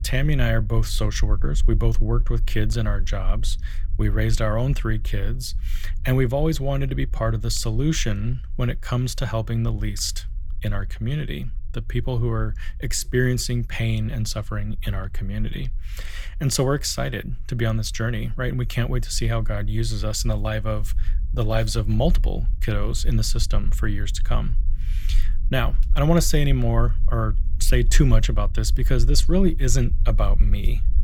Tammy and I are both social workers. We both worked with kids in our jobs. We raised our own three kids and we've always wanted to be part of the solution when it comes to helping the least in our community, the people who are experiencing pain and suffering in our community. And so we're excited to be on this journey, right? And we can't wait to see how God uses us in the life of the lives of multiple kiddos in the system for years to come. Now, I don't want to say any more or say too much about this because this really isn't about me,